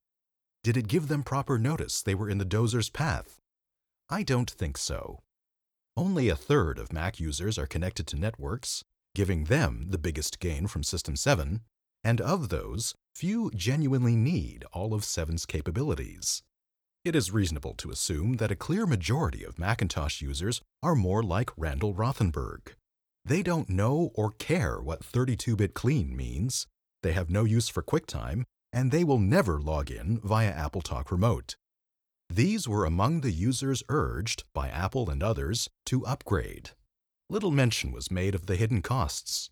Did it give them proper notice they were in the dozer's path? I don't think so. Only a third of Mac users are connected to networks, giving them the biggest gain from System 7, and of those, few genuinely need all of 7's capabilities. It is reasonable to assume that a clear majority of Macintosh users are more like Randall Rothenberg. They don't know or care what 32-bit clean means, they have no use for QuickTime, and they will never log in via Apple Talk Remote. These were among the users urged by Apple and others to upgrade. Little mention was made of the hidden costs.